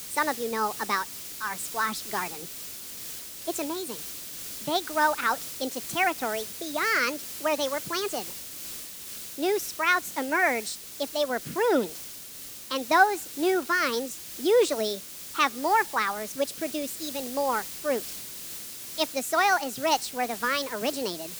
Some of you know about our squash garden. It's amazing, they grow out into territory beyond where they were planted. New sprouts emerged. If they were pruned, and those new vines usually have more flowers which produce even more fruit. If the soil is rich where the vine originated,